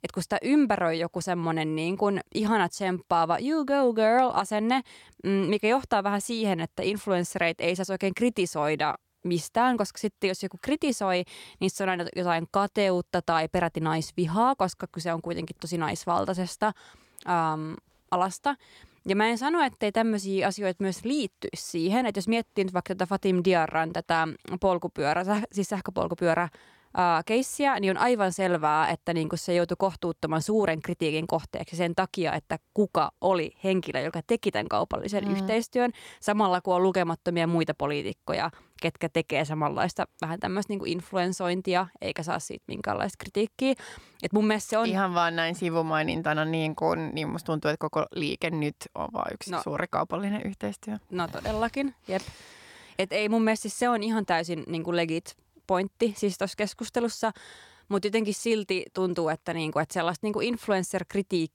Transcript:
kun sitä ympäröi joku semmoinen niin ihana tsemppaava You Go Girl -asenne, mikä johtaa vähän siihen, että influencereita ei saa oikein kritisoida mistään, koska sitten jos joku kritisoi, niin se on aina jotain kateutta tai peräti naisvihaa, koska kyse on kuitenkin tosi naisvaltaisesta äm, alasta. Ja mä en sano, ettei tämmöisiä asioita myös liittyisi siihen, että jos miettii vaikka tätä Fatim Diarran tätä polkupyörä, siis sähköpolkupyörä, Keissiä, äh, niin on aivan selvää, että niinku se joutui kohtuuttoman suuren kritiikin kohteeksi sen takia, että kuka oli henkilö, joka teki tämän kaupallisen mm. yhteistyön, samalla kuin on lukemattomia muita poliitikkoja, ketkä tekee samanlaista vähän tämmöistä niin kuin influensointia, eikä saa siitä minkäänlaista kritiikkiä. Et mun mielestä se on... Ihan vaan näin sivumainintana, niin, kun, niin, musta tuntuu, että koko liike nyt on vaan yksi no. suuri kaupallinen yhteistyö. No todellakin, jep. ei mun mielestä siis se on ihan täysin niin kuin legit pointti siis tossa keskustelussa, mutta jotenkin silti tuntuu, että niinku, että sellaista niin kuin